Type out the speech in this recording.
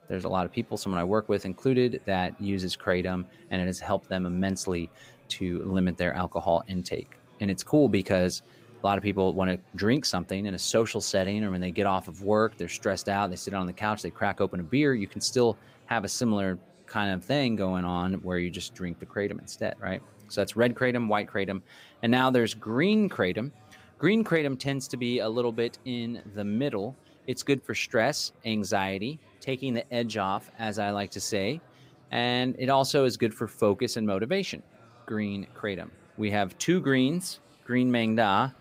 there's a lot of people someone i work with included that uses kratom and it has helped them immensely to limit their alcohol intake and it's cool because a lot of people want to drink something in a social setting or when they get off of work they're stressed out they sit on the couch they crack open a beer you can still have a similar kind of thing going on where you just drink the kratom instead right so that's red kratom white kratom and now there's green kratom Green kratom tends to be a little bit in the middle. It's good for stress, anxiety, taking the edge off as I like to say, and it also is good for focus and motivation. Green kratom. We have two greens, green mangda.